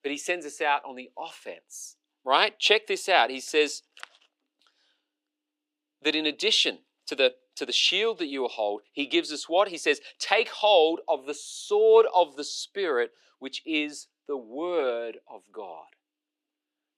but he sends us out on the offense, right? Check this out. He says, that in addition to the, to the shield that you will hold, He gives us what? He says, take hold of the sword of the Spirit, which is the Word of God,